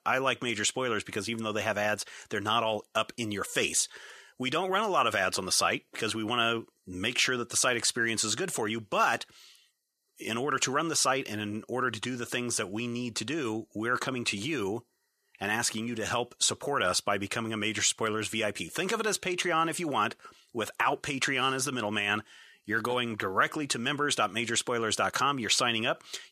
I like major spoilers because even though they have ads, they're not all up in your face. We don't run a lot of ads on the site because we want to make sure that the site experience is good for you. But in order to run the site and in order to do the things that we need to do, we're coming to you. And asking you to help support us by becoming a Major Spoilers VIP. Think of it as Patreon if you want, without Patreon as the middleman. You're going directly to members.majorspoilers.com. You're signing up.